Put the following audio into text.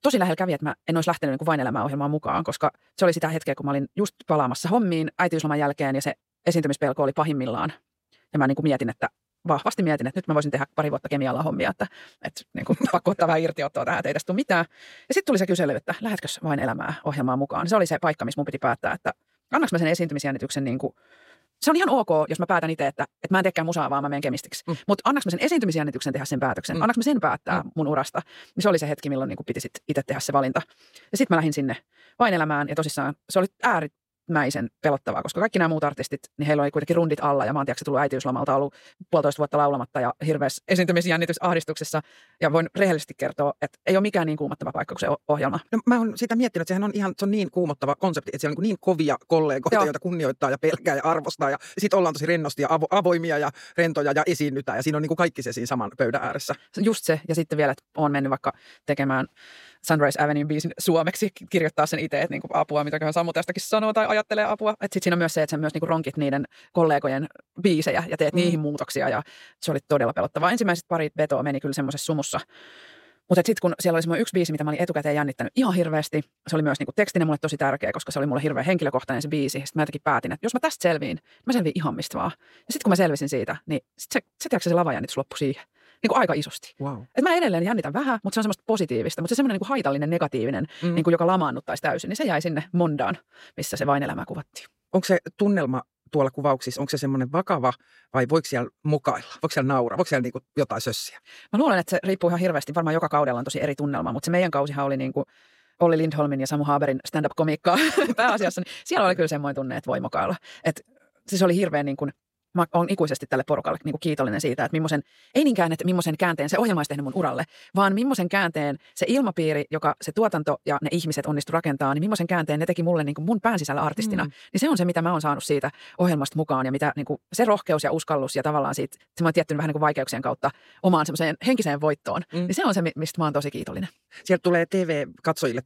tosi lähellä kävi, että mä en olisi lähtenyt niinku vain elämään ohjelmaan mukaan, koska se oli sitä hetkeä, kun mä olin just palaamassa hommiin äitiysloman jälkeen ja se esiintymispelko oli pahimmillaan ja mä niinku mietin, että Vahvasti mietin, että nyt mä voisin tehdä pari vuotta kemia hommia, että et, niin kuin, pakko ottaa vähän irtiottoa tähän, että ei tästä tule mitään. Ja sitten tuli se kysely, että lähetkös vain elämää ohjelmaan mukaan. Se oli se paikka, missä mun piti päättää, että annaks mä sen esiintymisjännityksen. Niin kuin, se on ihan ok, jos mä päätän itse, että... Että mä en teekään musaa, vaan mä meen kemistiksi. Mm. Mutta annaks mä sen esiintymisjännityksen tehdä sen päätöksen? Mm. Annaks mä sen päättää mm. mun urasta? Niin se oli se hetki, milloin niinku piti sitten itse tehdä se valinta. Ja sitten mä lähdin sinne vain elämään. Ja tosissaan se oli äärimmäisen pelottavaa, koska kaikki nämä muut artistit, niin heillä oli kuitenkin rundit alla. Ja mä oon se tullut äitiyslomalta, ollut puolitoista vuotta laulamatta ja hirveässä esiintymisjännitys- ahdistuksessa. Ja voin rehellisesti kertoa, että ei ole mikään niin kuumattava paikka kuin se ohjelma. No mä oon siitä miettinyt, että sehän on ihan, se on niin kuumottava konsepti, että siellä on niin, niin kovia kollegoita, Joo. joita kunnioittaa ja pelkää ja arvostaa. Ja sit ollaan tosi rennosti ja avo, avoimia ja rentoja ja esiinnytään. Ja siinä on niin kuin kaikki se siinä saman pöydän ääressä. Just se. Ja sitten vielä, että oon mennyt vaikka tekemään, Sunrise Avenue biisin suomeksi, kirjoittaa sen itse, että niin kuin apua, mitäköhän Samu tästäkin sanoo tai ajattelee apua. Et sit siinä on myös se, että sen myös niin kuin ronkit niiden kollegojen biisejä ja teet mm. niihin muutoksia. ja Se oli todella pelottavaa. Ensimmäiset pari vetoa meni kyllä semmoisessa sumussa. Mutta sitten kun siellä oli semmoinen yksi biisi, mitä mä olin etukäteen jännittänyt ihan hirveästi – se oli myös niin kuin, tekstinen mulle tosi tärkeä, koska se oli mulle hirveän henkilökohtainen se biisi. Sitten mä jotenkin päätin, että jos mä tästä selviin, niin mä selviin ihan mistä vaan. Ja sitten kun mä selvisin siitä, niin sit se se, tiiäksä, se lavajännitys loppui siihen niin kuin, aika isosti. Wow. Et mä edelleen jännitän vähän, mutta se on semmoista positiivista. Mutta se semmoinen niin kuin, haitallinen negatiivinen, mm-hmm. niin kuin, joka lamaannuttaisi täysin, niin se jäi sinne mondaan, missä se vain elämää kuvattiin. Onko se tunnelma? tuolla kuvauksissa, onko se semmoinen vakava vai voiko siellä mukailla, voiko siellä nauraa, voiko siellä niin kuin jotain sössiä? Mä luulen, että se riippuu ihan hirveästi. Varmaan joka kaudella on tosi eri tunnelmaa, mutta se meidän kausihan oli niin kuin Olli Lindholmin ja Samu Haaberin stand-up-komikkaa mm. pääasiassa. Siellä oli mm. kyllä semmoinen tunne, että voi mokailla. Se oli hirveän, niin kuin, mä oon ikuisesti tälle porukalle niin kuin kiitollinen siitä, että millaisen ei niinkään, että millaisen käänteen se ohjelma olisi tehnyt mun uralle, vaan millaisen käänteen se ilmapiiri, joka se tuotanto ja ne ihmiset onnistu rakentaa, niin millaisen käänteen ne teki mulle niin kuin mun pään sisällä artistina. Mm. ni niin se on se, mitä mä oon saanut siitä ohjelmasta mukaan ja mitä niin kuin se rohkeus ja uskallus ja tavallaan siitä semmoinen tiettyn vähän niin kuin vaikeuksien kautta omaan semmoiseen henkiseen voittoon, mm. niin se on se, mistä mä oon tosi kiitollinen. Sieltä tulee TV-katsojille